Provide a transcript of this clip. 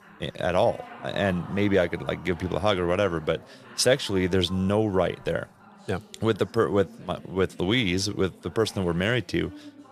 at all. And maybe I could like give people a hug or whatever, but sexually, there's no right there. Yeah. With the with with Louise, with the person that we're married to,